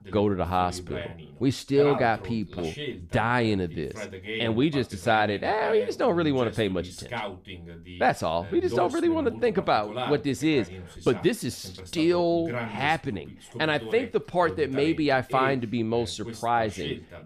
go to the hospital. We still got people dying of this. And we just decided, eh, we just don't really wanna pay much attention. That's all. We just don't really wanna think about what this is. But this is still happening. And I think the part that maybe I find to be most surprising